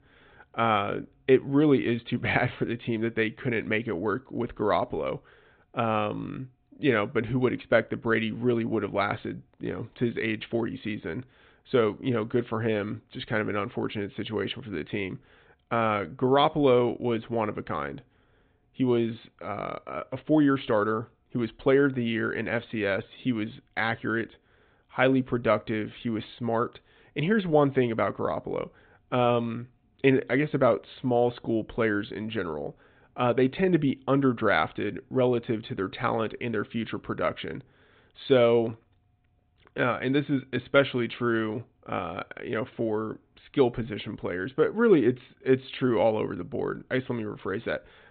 Uh, it really is too bad for the team that they couldn't make it work with Garoppolo. Um, you know, but who would expect that Brady really would have lasted? You know, to his age forty season. So you know, good for him. Just kind of an unfortunate situation for the team. Uh, Garoppolo was one of a kind. He was uh, a four year starter. He was Player of the Year in FCS. He was accurate, highly productive. He was smart. And here's one thing about Garoppolo, um, and I guess about small school players in general. Uh, they tend to be underdrafted relative to their talent and their future production so uh, and this is especially true uh, you know for skill position players but really it's it's true all over the board i just let me rephrase that